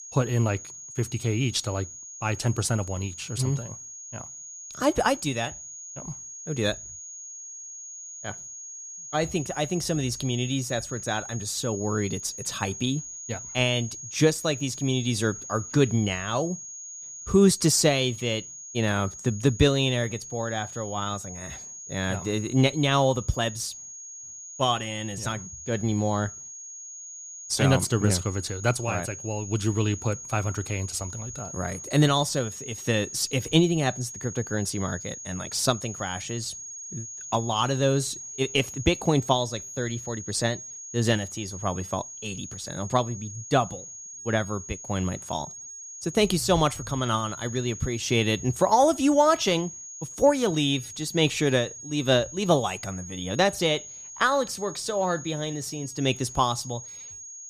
put in like 50k each to like buy 10% of one each or something mm-hmm. yeah I'd, I'd do that yeah. i'd do that yeah i think i think some of these communities that's where it's at i'm just so worried it's it's hypey yeah and just like these communities are are good now who's to say that you know the, the billionaire gets bored after a while It's like, eh, yeah, yeah. Th- n- now all the plebs bought in it's yeah. not good anymore so, and that's the you risk know. of it too that's why right. it's like well would you really put 500k into something like that right and then also if if the if anything happens to the cryptocurrency market and like something crashes a lot of those if the bitcoin falls like 30 40% those nfts will probably fall 80% percent it will probably be double whatever bitcoin might fall so thank you so much for coming on. I really appreciate it. And for all of you watching, before you leave, just make sure to leave a leave a like on the video. That's it. Alex worked so hard behind the scenes to make this possible.